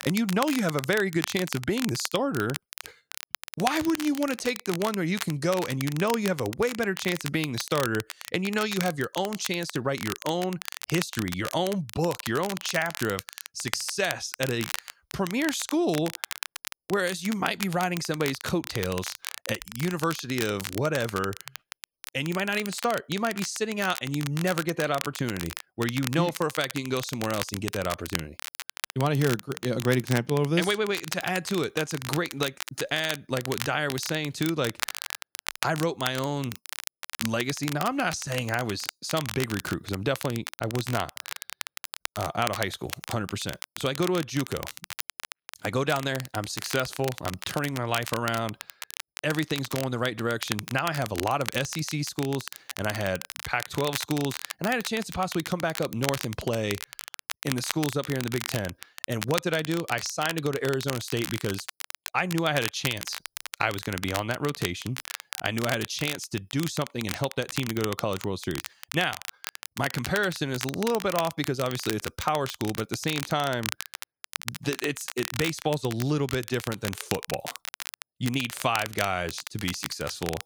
And you know, you have a very good chance of being the starter. Why wouldn't you want to take the one where you can go and you know you have a way better chance of being the starter and you know you have your own chance to write your own? History, your own book, your own chapter of success at a premier school. Whereas you might be riding somebody's coattails at university of whatever, and you might not even start. You might be sitting out and you never get that opportunity where you know for a fact you can go somewhere else and get that opportunity. You want to hear a, gr- a great example of this? And wait, wait, wait. To add to it, that's a great, like, to add, like, what Dyer was saying too. Like, I wrote my own legacy now i'm not saying i was some big recruit cuz i'm definitely i was not uh, out of high school 100%. so i go to a juco. i go down there, i'm successful, i'm turning my life around. everything's going the right direction. now i have a lot of sec schools and i had pac 12 schools and i had a chance to possibly come back up north and play in the schools up here in the big 10. and what did i do? i signed to go to arizona state because i knew i had a chance. i was going to be on that rotation i knew i had a chance to do something and help that team to go to a college world series now my comparison is a little bit off because obviously it's a power school but at the same time that it's it baseball's a little bit different than football you need five guys to be successful